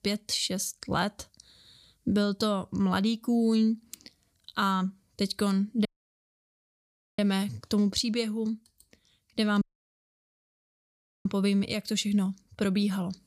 5-6 let. Byl to mladý kůň a teď jdeme k tomu příběhu, kde vám povím, jak to všechno probíhalo.